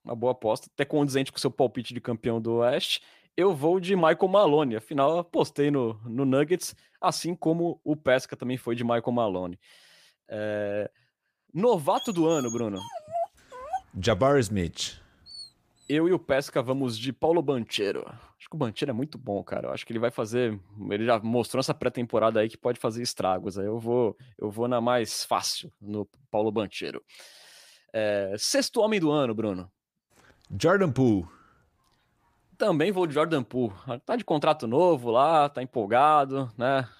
Uma boa aposta. Até condizente com o seu palpite de campeão do Oeste. Eu vou de Michael Malone, afinal, apostei no, no Nuggets, assim como o Pesca também foi de Michael Malone. É, novato do ano, Bruno. Jabari Smith. Eu e o Pesca vamos de Paulo Banchero. Acho que o Banchero é muito bom, cara. Eu acho que ele vai fazer. Ele já mostrou essa pré-temporada aí que pode fazer estragos. Aí eu vou... eu vou na mais fácil no Paulo Banchero. É... Sexto homem do ano, Bruno. Jordan Poole. Também vou de Jordan Poole. Tá de contrato novo lá, tá empolgado, né?